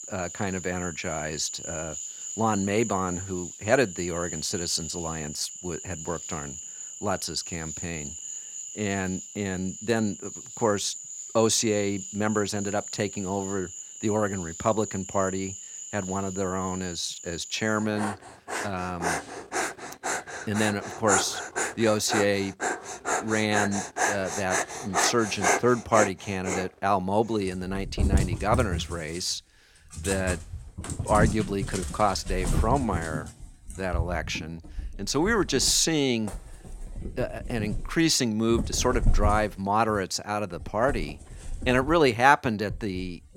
uh, kind of energized uh, Lon Maybon, who headed the Oregon Citizens Alliance, w- had worked on Lutz's campaign, and and then of course OCA members ended up taking over the Oregon Republican Party. Had one of their own as as chairman, um, and then of course the OCA. Ran uh, that insurgent third-party candidate Al Mobley in the nineteen ninety governor's race, that arguably could have cost Dave Frommeyer that election, and so we were just seeing uh, an increasing move to sort of drive moderates out of the party, and it really happened at